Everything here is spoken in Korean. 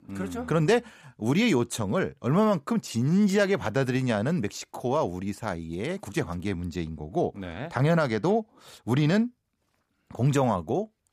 그렇죠? 그런데 우리의 요청을 얼마만큼 진지하게 받아들이냐는 멕시코와 우리 사이의 국제 관계의 문제인 거고 네. 당연하게도 우리는 공정하고